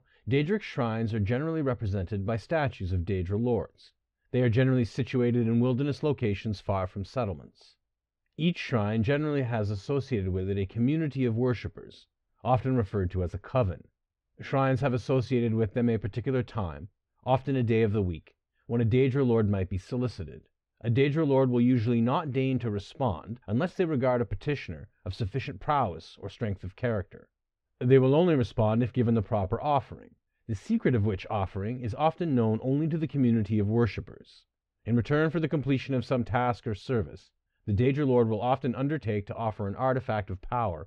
Daedric shrines are generally represented by statues of Daedra lords. They are generally situated in wilderness locations far from settlements. Each shrine generally has associated with it a community of worshippers, often referred to as a coven. Shrines have associated with them a particular time, often a day of the week, when a Daedra lord might be solicited. A Daedra lord will usually not deign to respond unless they regard a petitioner of sufficient prowess or strength of character. They will only respond if given the proper offering, the secret of which offering is often known only to the community of worshippers. In return for the completion of some task or service, the danger lord will often undertake to offer an artifact of power